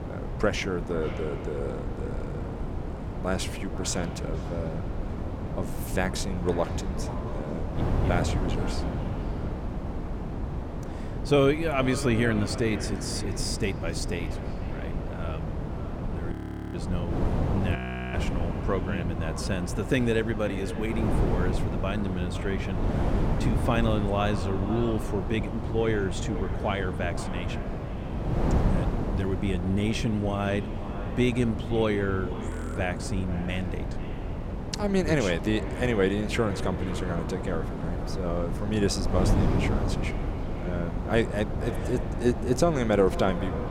uh, pressure the the, the the last few percent of uh, of vaccine reluctant last uh, yeah. users. Um, yeah. So obviously, here in the states, it's it's state by state, right? Um, there is no national program mm-hmm. in that sense. The thing that everybody is waiting for is for the Biden administration to finalize a rule for big employers to require vaccination. That there would be a nationwide big employer vaccine mandate i mean anyway the anyway, the insurance companies are going to take care of it, right, so for me, this is mostly an insurance issue um, i, I it, it, it It's only a matter of time be,